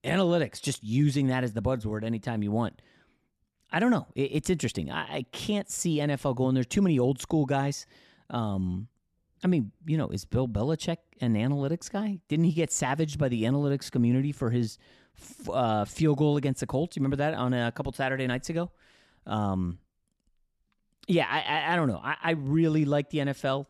analytics, just using that as the buzzword anytime you want. I don't know. It, it's interesting. I, I can't see NFL going there. Too many old school guys. Um, I mean, you know, is Bill Belichick an analytics guy? Didn't he get savaged by the analytics community for his uh, field goal against the Colts. You remember that on a couple Saturday nights ago? Um Yeah, I I, I don't know. I, I really like the NFL.